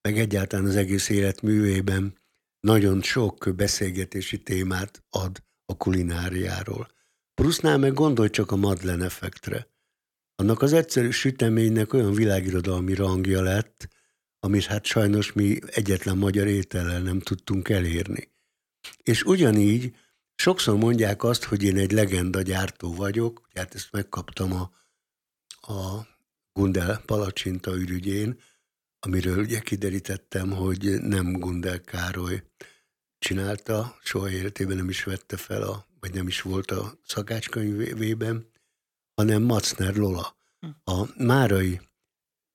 meg egyáltalán az egész élet művében nagyon sok beszélgetési témát ad a kulináriáról. A Rusznál meg gondolj csak a Madlen effektre. Annak az egyszerű süteménynek olyan világirodalmi rangja lett, amit hát sajnos mi egyetlen magyar étellel nem tudtunk elérni. És ugyanígy sokszor mondják azt, hogy én egy legenda gyártó vagyok, hát ezt megkaptam a, a Gundel palacsinta ürügyén, amiről ugye kiderítettem, hogy nem Gundel Károly csinálta, soha életében nem is vette fel a vagy nem is volt a szakácskönyvében, hanem Macner Lola. A Márai